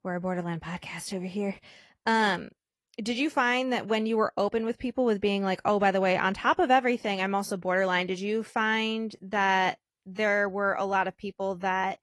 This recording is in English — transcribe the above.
we're a borderline podcast over here. Um did you find that when you were open with people with being like oh by the way on top of everything i'm also borderline did you find that there were a lot of people that